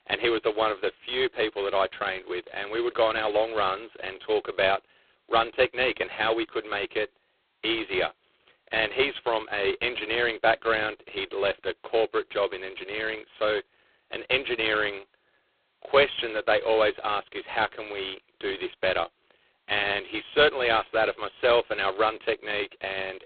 and he was the one of the few people that I trained with and we would go on our long runs and talk about run technique and how we could make it easier and he's from a engineering background he'd left a corporate job in engineering so an engineering question that they always ask is how can we do this better and he certainly asked that of myself and our run technique and